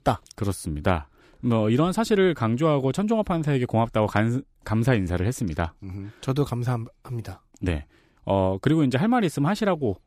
그렇습니다. 뭐 이런 사실을 강조하고 천종업 판사에게 고맙다고 간, 감사 인사를 했습니다. 저도 감사합니다. 네. 어 그리고 이제 할 말이 있으면 하시라고